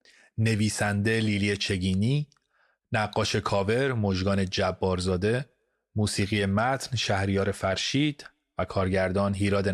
نویسنده لیلی چگینی نقاش کاور مژگان جبارزاده موسیقی متن شهریار فرشید و کارگردان هیراد